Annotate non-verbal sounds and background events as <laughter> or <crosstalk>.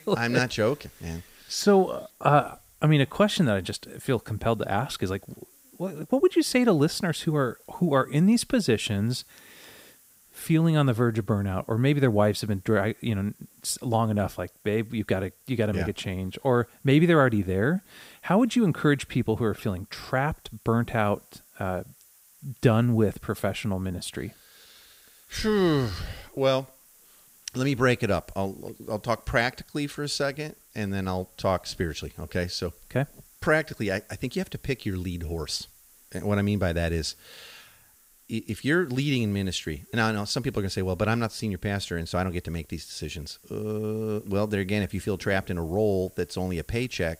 like <laughs> I'm not joking, man. So, uh, I mean, a question that I just feel compelled to ask is like, what, what would you say to listeners who are who are in these positions? Feeling on the verge of burnout, or maybe their wives have been, dry you know, long enough. Like, babe, you've got to, you got to make yeah. a change. Or maybe they're already there. How would you encourage people who are feeling trapped, burnt out, uh, done with professional ministry? Hmm. Well, let me break it up. I'll I'll talk practically for a second, and then I'll talk spiritually. Okay, so okay, practically, I, I think you have to pick your lead horse. And what I mean by that is if you're leading in ministry and i know some people are going to say well but i'm not senior pastor and so i don't get to make these decisions uh, well there again if you feel trapped in a role that's only a paycheck